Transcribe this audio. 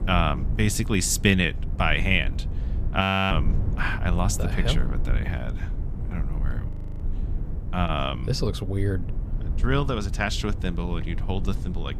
um, basically spin it by hand. Um, I lost the, the picture of it that I had. I don't know where it Um, this looks weird. A drill that was attached to a thimble, and you'd hold the thimble like